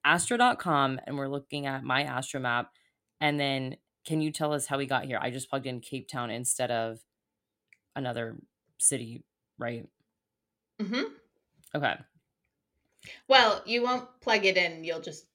Astro.com and we're looking at my Astro map. And then can you tell us how we got here? I just plugged in Cape Town instead of another city, right? Mm-hmm. Okay well you won't plug it in you'll just